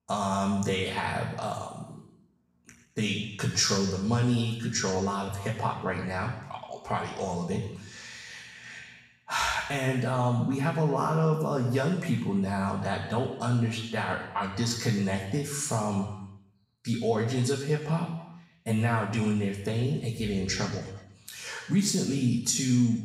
Um, they have um, they control the money, control a lot of hip hop right now, probably all of it and um, we have a lot of uh, young people now that don't understand are disconnected from the origins of hip-hop and now doing their thing and getting in trouble recently two